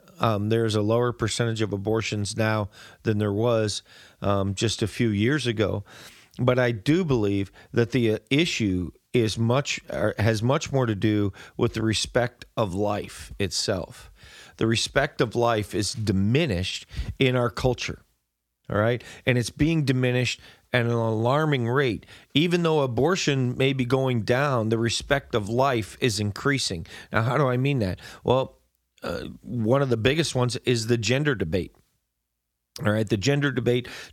Um, there is a lower percentage of abortions now. Than there was um, just a few years ago, but I do believe that the issue is much has much more to do with the respect of life itself. The respect of life is diminished in our culture, all right, and it's being diminished at an alarming rate. Even though abortion may be going down, the respect of life is increasing. Now, how do I mean that? Well, uh, one of the biggest ones is the gender debate. All right, the gender debate,